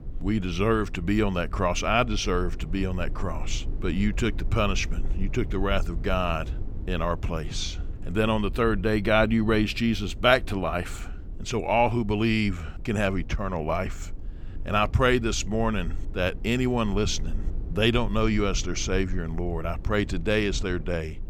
We deserve to be on that cross. I deserve to be on that cross. But you took the punishment. You took the wrath of God in our place. And then on the third day, God, you raised Jesus back to life. And so, all who believe can have eternal life. And I pray this morning that anyone listening, they don't know you as their Savior and Lord. I pray today is their day